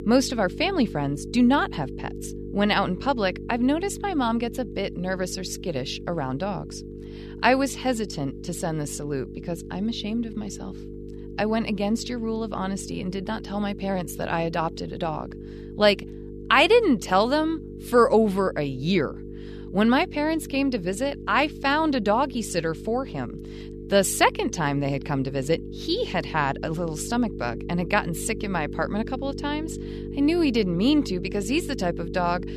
Most of our family friends do not have pets. When out in public, I've noticed my mom gets a bit nervous or skittish around dogs. I was hesitant to send this salute because I'm ashamed of myself. I went against your rule of honesty and did not tell my parents that I adopted a dog. Like, I didn't tell them for over a year. When my parents came to visit, I found a doggy sitter for him. The second time they had come to visit, he had had a little stomach bug and had gotten sick in my apartment a couple of times. I knew he didn't mean to because he's the type of dog